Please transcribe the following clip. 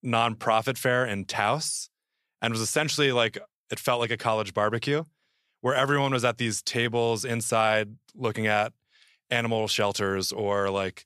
nonprofit fair in Taos. And it was essentially like it felt like a college barbecue where everyone was at these tables inside looking at Animal shelters, or like